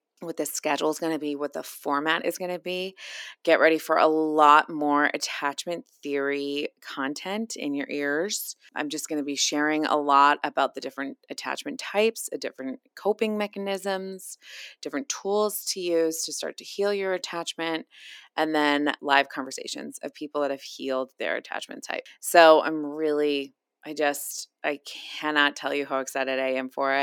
What the schedule is going to be, what the format is going to be. Get ready for a lot more attachment theory content in your ears. I'm just going to be sharing a lot about the different attachment types, different coping mechanisms, different tools to use to start to heal your attachment, and then live conversations of people that have healed their attachment type. So I'm really, I just, I cannot tell you how excited I am for